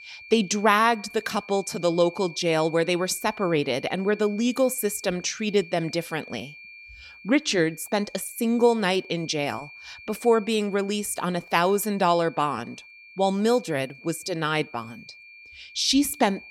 They dragged the couple to the local jail where they were separated and where the legal system treated them differently. Richard spent a single night in jail before being released on a $1,000 bond, while Mildred was denied bond. She spent